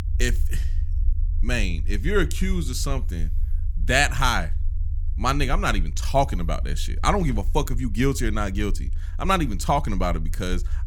if man, if you're accused of something that high, my nigga, I'm not even talking about that shit. I don't give a fuck if you guilty or not guilty. I'm not even talking about it because